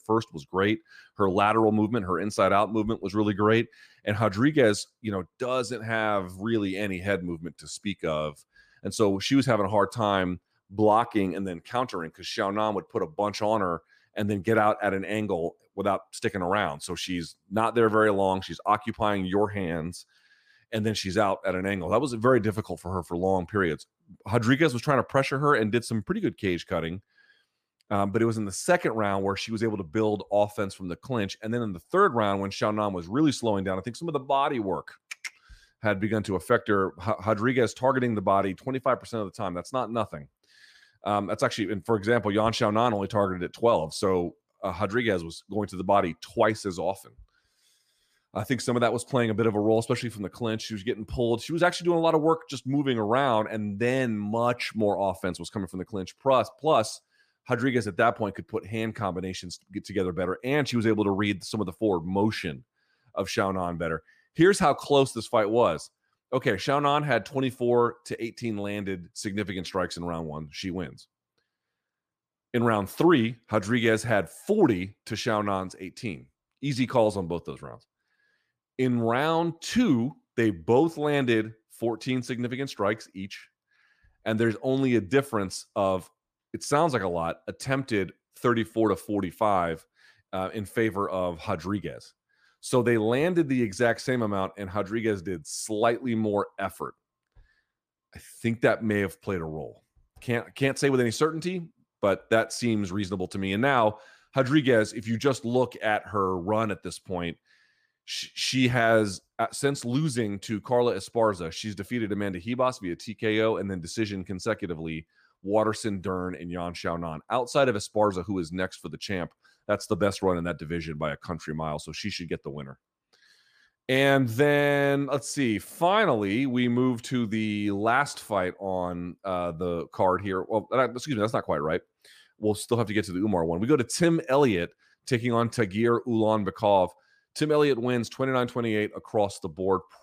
first was great. Her lateral movement, her inside-out movement was really great. And Rodriguez, you know, doesn't have really any head movement to speak of. And so she was having a hard time. Blocking and then countering because Nam would put a bunch on her and then get out at an angle without sticking around. So she's not there very long. She's occupying your hands, and then she's out at an angle. That was very difficult for her for long periods. Rodriguez was trying to pressure her and did some pretty good cage cutting, um, but it was in the second round where she was able to build offense from the clinch, and then in the third round when Xiaonan was really slowing down, I think some of the body work had begun to affect her. Ha- Rodriguez targeting the body twenty five percent of the time. That's not nothing. Um, that's actually, and for example, Yan Nan only targeted at twelve. So uh, Rodriguez was going to the body twice as often. I think some of that was playing a bit of a role, especially from the clinch. She was getting pulled. She was actually doing a lot of work just moving around, and then much more offense was coming from the clinch. Plus, plus, Rodriguez at that point could put hand combinations together better, and she was able to read some of the forward motion of Nan better. Here's how close this fight was okay Nan had 24 to 18 landed significant strikes in round one she wins in round three rodriguez had 40 to shaunon's 18 easy calls on both those rounds in round two they both landed 14 significant strikes each and there's only a difference of it sounds like a lot attempted 34 to 45 uh, in favor of rodriguez so they landed the exact same amount, and Rodriguez did slightly more effort. I think that may have played a role. Can't can't say with any certainty, but that seems reasonable to me. And now, Rodriguez, if you just look at her run at this point, she, she has since losing to Carla Esparza, she's defeated Amanda Hibos via TKO, and then decision consecutively. Waterson, Dern, and Yan Xiaonan. Outside of Esparza, who is next for the champ? That's the best run in that division by a country mile. So she should get the winner. And then let's see. Finally, we move to the last fight on uh, the card here. Well, that, excuse me, that's not quite right. We'll still have to get to the Umar one. We go to Tim Elliott taking on Tagir Ulan Bakov. Tim Elliott wins 29-28 across the board.